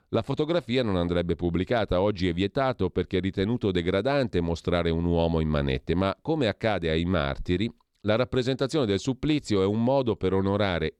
La fotografia non andrebbe pubblicata, oggi è vietato perché è ritenuto degradante mostrare un uomo in manette, ma come accade ai martiri, la rappresentazione del supplizio è un modo per onorare